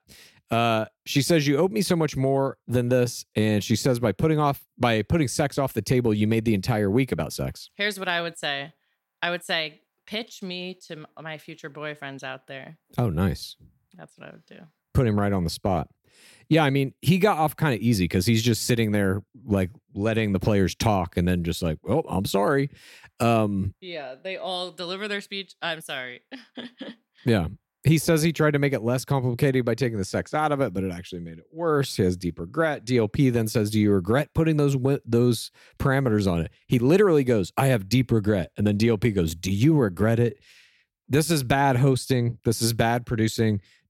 Uh, she says, you owe me so much more than this. And she says, by putting off by putting sex off the table, you made the entire week about sex. Here's what I would say i would say pitch me to my future boyfriends out there oh nice that's what i would do put him right on the spot yeah i mean he got off kind of easy because he's just sitting there like letting the players talk and then just like oh i'm sorry um yeah they all deliver their speech i'm sorry yeah he says he tried to make it less complicated by taking the sex out of it, but it actually made it worse. He has deep regret. DLP then says, Do you regret putting those w- those parameters on it? He literally goes, I have deep regret. And then DLP goes, Do you regret it? This is bad hosting. This is bad producing.